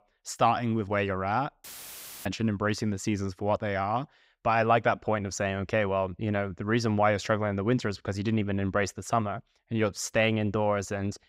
starting with where you're at mentioned embracing the seasons for what they are I like that point of saying, okay, well, you know, the reason why you're struggling in the winter is because you didn't even embrace the summer, and you're staying indoors, and